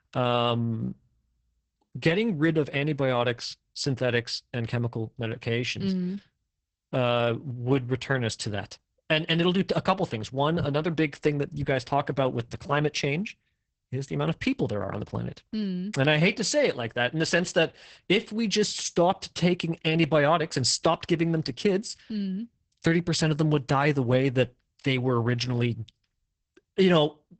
um, getting rid of antibiotics, synthetics, and chemical medications mm. uh, would return us to that, and and it'll do a couple things. One, another big thing that you guys talk about with the climate change is the amount of people there are on the planet. Mm. And I hate to say it like that in the sense that if we just stopped taking antibiotics and stopped giving them to kids, mm. 30% of them would die the way that they were originally, you know,